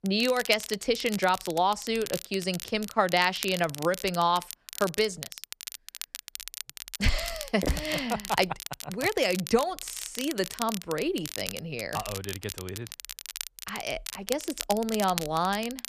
New York esthetician drops a lawsuit accusing Kim Kardashian of ripping off her business. I weirdly I don't see the Tom Brady thing in here. Uh-oh, did it get deleted? I I guess it's only online.